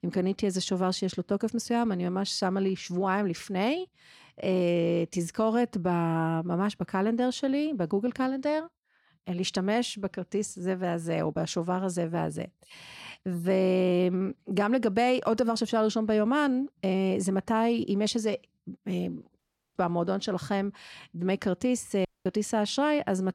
אם קניתי איזה שובר שיש לו תוקף מסוים, אני ממש שמה לי שבועיים לפני ee, תזכורת ממש בקלנדר שלי, בגוגל קלנדר, להשתמש בכרטיס זה והזה או בשובר הזה והזה. וגם לגבי עוד דבר שאפשר לרשום ביומן, זה מתי אם יש איזה... במועדון שלכם דמי כרטיס בכרטיס האשראי, אז